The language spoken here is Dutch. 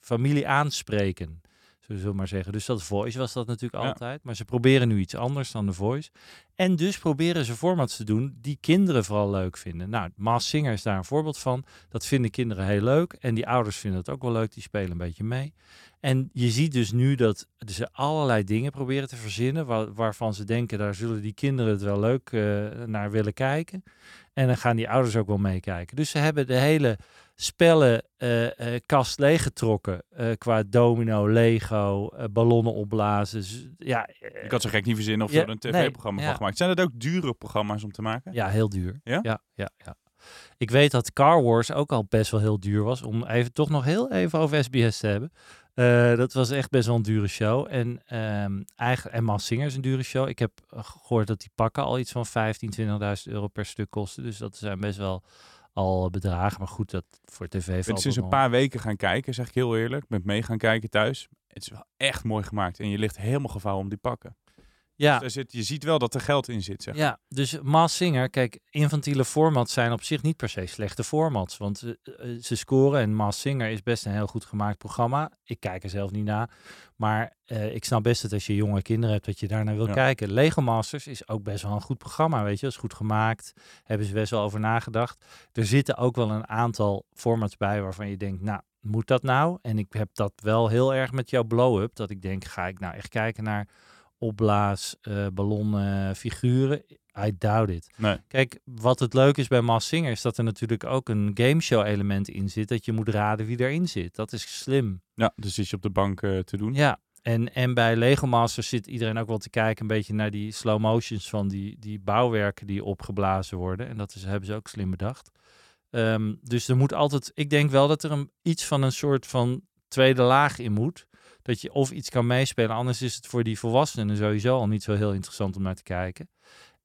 familie aanspreken. Zullen we maar zeggen, dus dat voice was dat natuurlijk ja. altijd. Maar ze proberen nu iets anders dan de voice. En dus proberen ze formats te doen die kinderen vooral leuk vinden. Nou, Maas is daar een voorbeeld van. Dat vinden kinderen heel leuk. En die ouders vinden het ook wel leuk. Die spelen een beetje mee. En je ziet dus nu dat ze allerlei dingen proberen te verzinnen. waarvan ze denken: daar zullen die kinderen het wel leuk uh, naar willen kijken. En dan gaan die ouders ook wel meekijken. Dus ze hebben de hele. Spellen, uh, uh, kast leeggetrokken uh, qua domino, Lego, uh, ballonnen opblazen. Z- ja, Ik had zo gek niet voor zin of yeah, je had een tv-programma nee, van ja. gemaakt. Zijn dat ook dure programma's om te maken? Ja, heel duur. Ja? Ja, ja, ja. Ik weet dat Car Wars ook al best wel heel duur was. Om even, toch nog heel even over SBS te hebben. Uh, dat was echt best wel een dure show. En um, eigenlijk, Emma Singer is een dure show. Ik heb gehoord dat die pakken al iets van 15.000, 20.000 euro per stuk kosten. Dus dat zijn best wel. Al bedragen, maar goed dat voor tv. Het is sinds het een paar weken gaan kijken, zeg ik heel eerlijk. Met mee gaan kijken thuis. Het is wel echt mooi gemaakt en je ligt helemaal gevaar om die pakken. Ja, dus daar zit, je ziet wel dat er geld in zit. Zeg. Ja, dus Ma Singer, kijk, infantiele formats zijn op zich niet per se slechte formats. Want uh, ze scoren. En Ma Singer is best een heel goed gemaakt programma. Ik kijk er zelf niet naar. Maar uh, ik snap best dat als je jonge kinderen hebt. dat je daarnaar wil ja. kijken. Lego Masters is ook best wel een goed programma. Weet je, dat is goed gemaakt. Hebben ze best wel over nagedacht. Er zitten ook wel een aantal formats bij waarvan je denkt: nou, moet dat nou? En ik heb dat wel heel erg met jouw blow-up. Dat ik denk: ga ik nou echt kijken naar. Opblaas uh, ballonnen, figuren. I doubt it. Nee. Kijk, wat het leuk is bij Mars Singer is dat er natuurlijk ook een game show-element in zit. Dat je moet raden wie erin zit. Dat is slim. Ja, dus zit je op de bank uh, te doen. Ja, en, en bij Legomasters zit iedereen ook wel te kijken. Een beetje naar die slow motions van die, die bouwwerken die opgeblazen worden. En dat is, hebben ze ook slim bedacht. Um, dus er moet altijd. Ik denk wel dat er een, iets van een soort van tweede laag in moet. Dat je of iets kan meespelen, anders is het voor die volwassenen sowieso al niet zo heel interessant om naar te kijken.